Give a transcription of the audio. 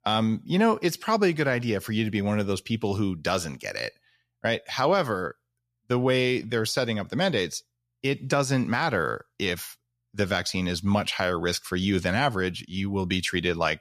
um, you know, it's probably a good idea for you to be one of those people who doesn't get it. Right? However, the way they're setting up the mandates, it doesn't matter if the vaccine is much higher risk for you than average. You will be treated